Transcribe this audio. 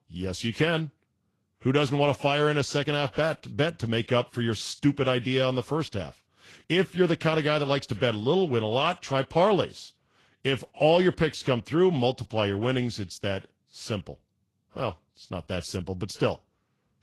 Yes, you can. Who doesn't want to fire in a second half bet to make up for your stupid idea on the first half? If you're the kind of guy that likes to bet a little, win a lot, try parlays. If all your picks come through, multiply your winnings. It's that simple. Well, it's not that simple, but still,